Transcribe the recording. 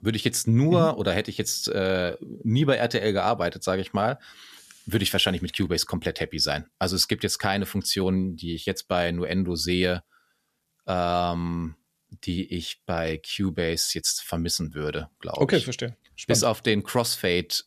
Würde ich jetzt nur mhm. oder hätte ich jetzt äh, nie bei RTL gearbeitet, sage ich mal, würde ich wahrscheinlich mit Cubase komplett happy sein. Also es gibt jetzt keine Funktionen, die ich jetzt bei Nuendo sehe, ähm, die ich bei Cubase jetzt vermissen würde, glaube ich. Okay, ich, ich verstehe. Spannend. Bis auf den Crossfade